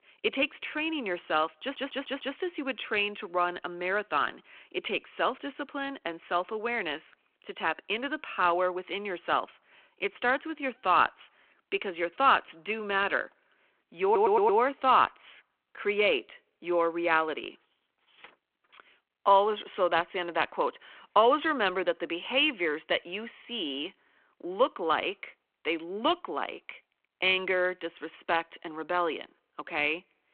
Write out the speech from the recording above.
It takes training yourself just as you would train to run a marathon. It takes self-discipline and self-awareness to tap into the power within yourself. It starts with your thoughts because your thoughts do matter. Your thoughts create your reality. Always so that's the end of that quote. Always remember that the behaviors that you see look like they look like anger, disrespect, and rebellion, okay?